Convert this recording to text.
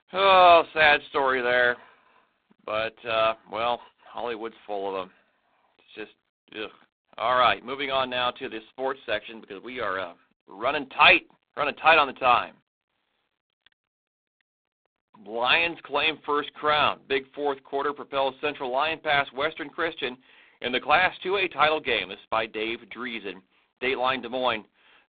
Oh, sad story there, but uh, well, Hollywood's full of them. It's just ugh. all right. Moving on now to the sports section because we are uh, running tight, running tight on the time. Lions claim first crown. Big fourth quarter propels Central Lion past Western Christian in the Class Two A title game. This is by Dave Driesen, Dateline Des Moines.